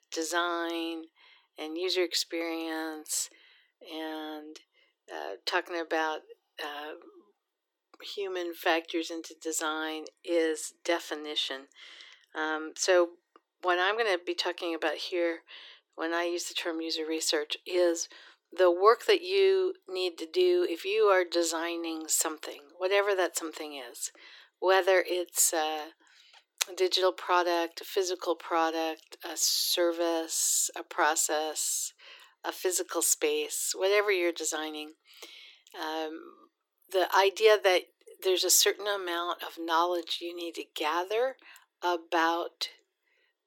design and user experience and uh, talking about. Uh, human factors into design is definition. Um, so what I'm going to be talking about here when I use the term user research is the work that you need to do if you are designing something, whatever that something is, whether it's a digital product, a physical product, a service, a process, a physical space, whatever you're designing, um... The idea that there's a certain amount of knowledge you need to gather about